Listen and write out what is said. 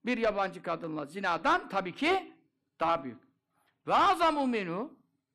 bir yabancı kadınla zinadan tabii ki daha büyük. Ve azamu minu